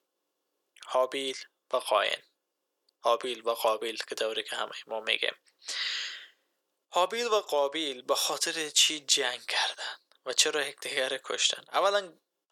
حابیل و قاین حابیل و قابیل که دوره که همه ما میگیم حابیل و قابیل به خاطر چی جنگ کردند و چرا دیگر کشتن اولا